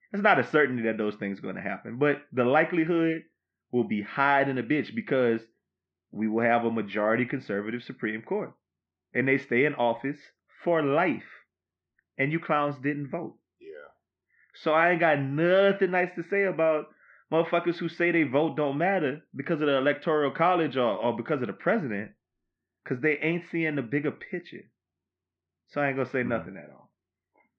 it's not a certainty that those things are going to happen, but the likelihood will be high in a bitch because we will have a majority conservative Supreme Court and they stay in office for life and you clowns didn't vote yeah so i ain't got nothing nice to say about motherfuckers who say they vote don't matter because of the electoral college or, or because of the president cuz they ain't seeing the bigger picture so i ain't going to say hmm. nothing at all